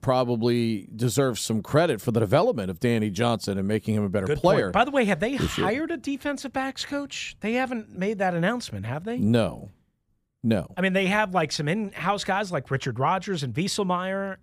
probably deserves some credit for the development of danny johnson and making him a better Good player point. by the way have they Appreciate hired it. a defensive backs coach they haven't made that announcement have they no no i mean they have like some in-house guys like richard rogers and wieselmeyer